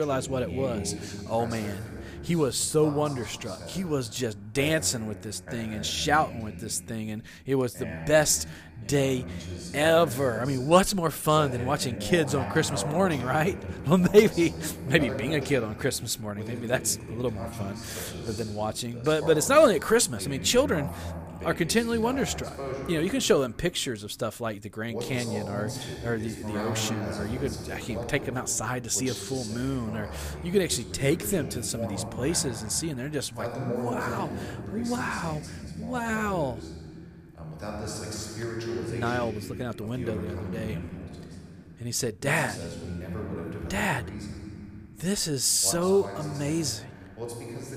what it was, oh man, he was so wonderstruck. He was just dancing with this thing and shouting with this thing. And it was, the best day ever I mean what's more fun than watching kids on Christmas morning, right? Well, maybe maybe being a kid on Christmas morning maybe that's a little more fun but than watching, but but it's not only at Christmas. I mean children are continually wonderstruck, you know you can show them pictures of stuff like the Grand canyon or or the the ocean, or you could I take them outside to see a full moon, or you could actually take them to some of these places and see and they're just like, "Wow, wow, wow. Niall was looking out the window the other day and he said, "Dad, dad, this is so amazing."